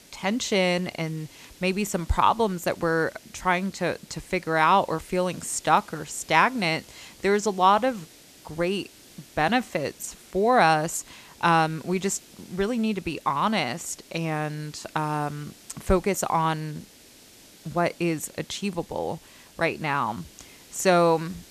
tension and maybe some problems that we're trying to to figure out or feeling stuck or stagnant, there's a lot of great benefits for us. Um, we just really need to be honest and um, focus on what is achievable right now. So, uh,